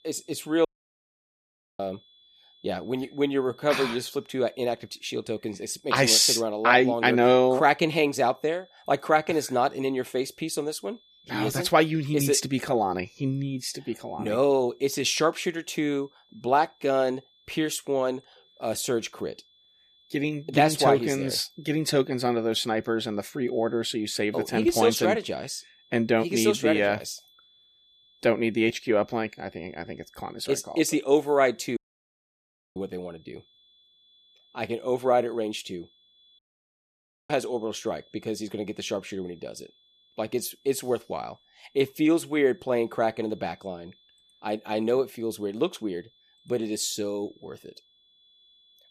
it's it's real yeah, when, you, when you're recovered, you just flip two inactive shield tokens. It makes you sit s- around a lot I, longer. I know. Kraken hangs out there. Like, Kraken is not an in your face piece on this one. No, that's why you, he is needs a- to be Kalani. He needs to be Kalani. No, it's his Sharpshooter 2, Black Gun, Pierce 1, uh, Surge Crit. Getting, getting, that's tokens, why he's there. getting tokens onto those snipers and the free order so you save oh, the 10 he can points. Still strategize. And, and don't he can need still strategize. the. Uh, don't need the HQ uplink. I think, I think it's the call. It, it's but. the override 2, what they want to do. I can override at range 2. has orbital strike, because he's going to get the sharpshooter when he does it. Like, it's, it's worthwhile. It feels weird playing Kraken in the back line. I, I know it feels weird. It looks weird, but it is so worth it.